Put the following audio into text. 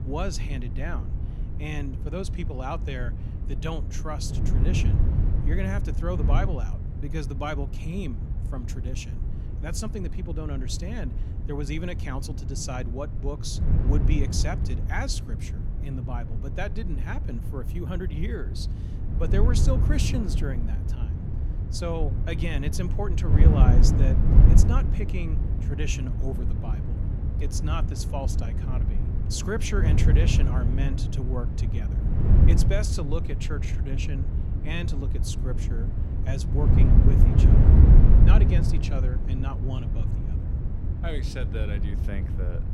was handed down. And for those people out there, that don't trust tradition, you're gonna to have to throw the Bible out because the Bible came from tradition. And that's something that people don't understand. There was even a council to decide what books would be accepted as scripture in the Bible, but that didn't happen for a few hundred years. But there were still Christians during that time. So again, it's important to realize that it's not picking tradition over the Bible, it's not this false dichotomy. Scripture and tradition are meant to work together. It's best to look at church tradition and to look at Scripture as working with each other, not against each other and not one above the other. Having said that, I do think that